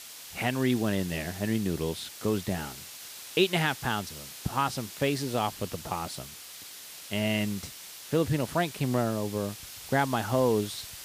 Henry went in there. Henry Noodles goes down eight and a half pounds of him possum faces off with the possum and filipino frank came running over grabbed my hose